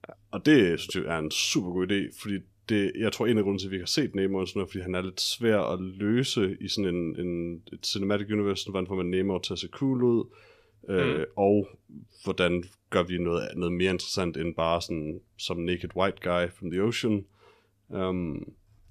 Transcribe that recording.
Og det synes jeg er en super god idé, fordi det, jeg tror en af grunden til, at vi har set Nemo sådan noget, fordi han er lidt svær at løse i sådan en, en, et cinematic universe, hvordan får man Nemo til at se cool ud, mm. uh, og hvordan gør vi noget, noget, mere interessant end bare sådan som naked white guy from the ocean. Um,